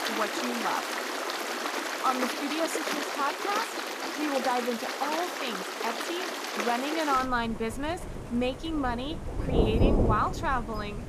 what you love. On the Studio Sisters Podcast, we will dive into all things Etsy. Running an online business, making money, creating while traveling,